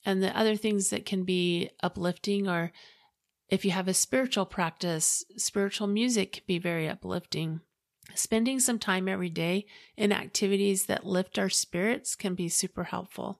And the other things that can be uplifting are if you have a spiritual practice, spiritual music can be very uplifting. Spending some time every day in activities that lift our spirits can be super helpful.